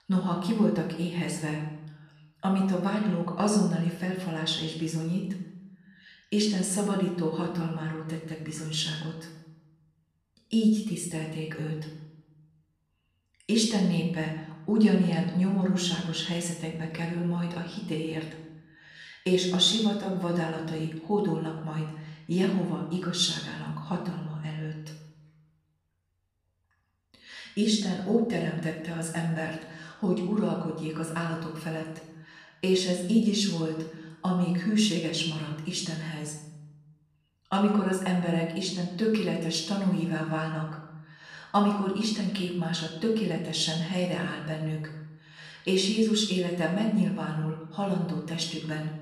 noha ki voltak éhezve, amit a vádlók azonnali felfalása is bizonyít, Isten szabadító hatalmáról tettek bizonyságot. Így tisztelték őt. Isten népe ugyanilyen nyomorúságos helyzetekbe kerül majd a hitéért és a sivatag vadállatai hódolnak majd Jehova igazságának hatalma előtt. Isten úgy teremtette az embert, hogy uralkodjék az állatok felett, és ez így is volt, amíg hűséges maradt Istenhez. Amikor az emberek Isten tökéletes tanúivá válnak, amikor Isten képmása tökéletesen helyre áll bennük, és Jézus élete megnyilvánul halandó testükben.